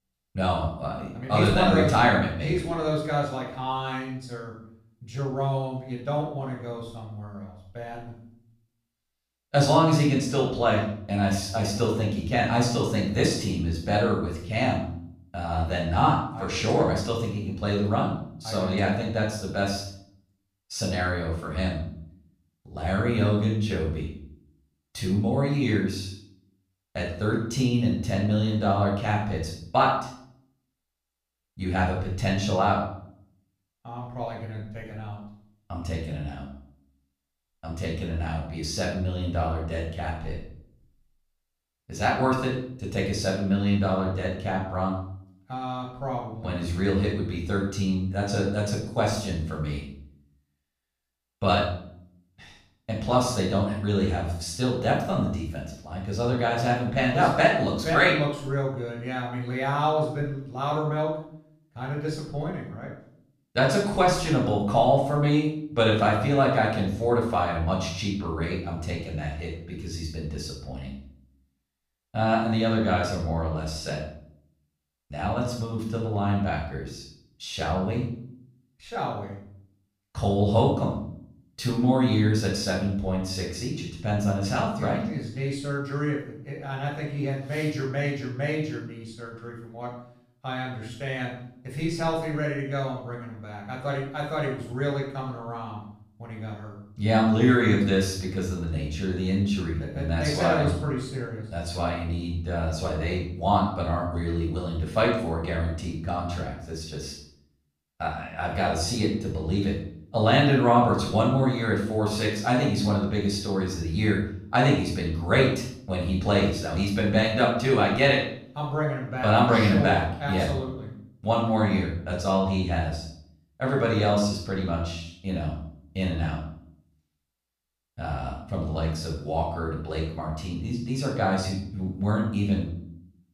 no uh, I mean, other than one of retirement those, maybe he's one of those guys like Hines or jerome you don't want to go somewhere else ben as long as he can still play and I, I still think he can. I still think this team is better with Cam uh, than not, for I sure. Too. I still think he can play the run. So, I yeah, too. I think that's the best scenario for him. Larry Ogan, Joby, two more years at 13 and $10 million cap hits, but you have a potential out. I'm probably going to take an out. I'm taking an out. I'm taking an out, be a $7 million dead cap hit. Is that worth it to take a seven million dollar dead cap, Bron? Uh, probably. When his real hit would be thirteen. That's a that's a question for me. But and plus they don't really have still depth on the defensive line because other guys haven't panned Just, out. Benton looks Benton great. Looks real good. Yeah, I mean, Liao has been louder milk, kind of disappointing, right? That's a questionable call for me. But if I feel like I can fortify at a much cheaper rate, I'm taking that hit because he's been disappointing. Uh, and the other guys are more or less set. Now let's move to the linebackers, shall we? Shall we? Cole Hokum, two more years at seven point six each. It depends on his health, right? His knee surgery, if, if, and I think he had major, major, major knee surgery, from what I understand. If he's healthy, ready to go, I'm bringing him back. I thought he, I thought he was really coming around. When he got hurt. Yeah, I'm leery of this because of the nature of the injury. And that's why they said why, it was pretty serious. That's why you need, uh, that's why they want, but aren't really willing to fight for guaranteed contracts. It's just, I, I've got to see it to believe it. Alandon Roberts, one more year at 4 6. I think he's one of the biggest stories of the year. I think he's been great when he plays. Now, he's been banged up too. I get it. I'm bringing him back. But I'm bringing sure. him back. Absolutely. Yeah. One more year. That's all he has. Everybody else is pretty much, you know. In and out, uh, from the likes of Walker to Blake Martinez, these these are guys who who weren't even.